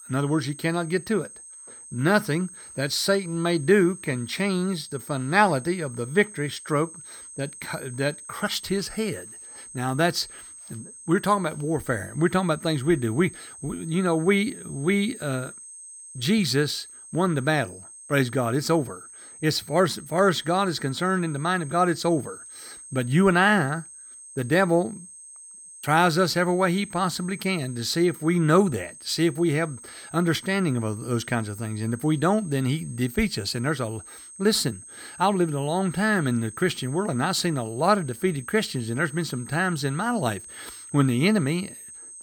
in other words you cannot get to it nothing that satan may do can change the finality of the victory stroke that that crushed his head now that's we're talking about warfare we're talking about things we do we, we you know we we uh jesus won the battle praise god it's over as far as, as far as god is concerned in the mind of god it's over but you and i the devil tries us every way he possibly can to see if we know that to see if we have understanding of those kinds of things and if we don't then he defeats us and there's a listen i've lived a long time in the christian world and i've seen a lot of defeated christians and there's been some times in my life when the enemy